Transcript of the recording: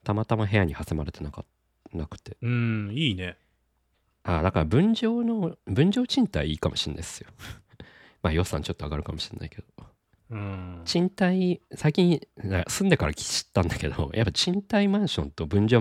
たたまたま部屋に挟まれてな,かなくてうんいいねああだから分譲の分譲賃貸いいかもしれないですよ まあ予算ちょっと上がるかもしれないけどうん賃貸最近か住んでから知ったんだけどやっぱ賃貸マンションと分